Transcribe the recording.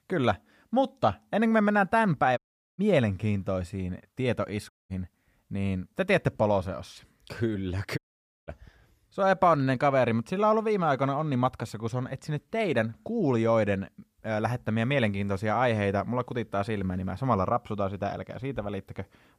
Kyllä. Mutta ennen kuin me mennään tämän päivän mielenkiintoisiin tietoiskuihin, niin te tiedätte Poloseossa. Kyllä, kyllä, kyllä. Se on epäonninen kaveri, mutta sillä on ollut viime aikoina onni matkassa, kun se on etsinyt teidän kuulijoiden äh, lähettämiä mielenkiintoisia aiheita. Mulla kutittaa silmää, niin mä samalla rapsutaan sitä, älkää siitä välittäkö.